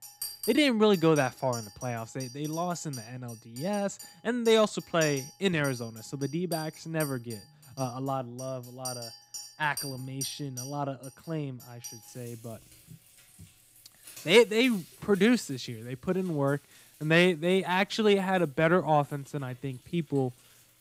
they didn't really go that far in the playoffs. They they lost in the NLDS, and they also play in Arizona, so the D-backs never get uh, a lot of love, a lot of acclamation, a lot of acclaim, I should say. But they they produced this year. They put in work, and they they actually had a better offense than I think people